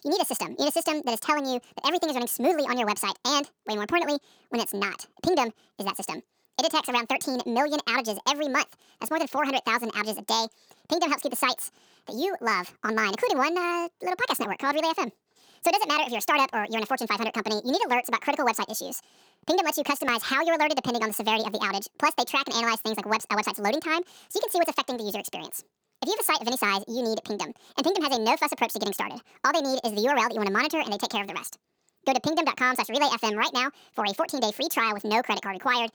you need a system. You need a system that is telling you that everything is running smoothly on your website, and way more importantly, when it's not. Pingdom is that system. It detects around 13 million outages every month. That's more than 400,000 outages a day. Pingdom helps keep the sites that you love online, including one uh, little podcast network called Relay FM. So it doesn't matter if you're a startup or you're in a Fortune 500 company, you need alerts about critical website issues pingdom lets you customize how you're alerted depending on the severity of the outage plus they track and analyze things like web, a website's loading time so you can see what's affecting the user experience if you have a site of any size you need pingdom and pingdom has a no fuss approach to getting started all they need is the url that you want to monitor and they take care of the rest go to pingdom.com relayfm right now for a 14 day free trial with no credit card required